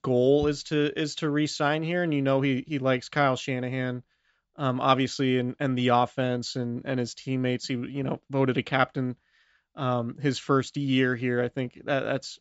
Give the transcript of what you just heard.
goal is to is to re here. And you know he he likes Kyle Shanahan. Um, obviously, and the offense and and his teammates, he you know voted a captain, um, his first year here. I think that that's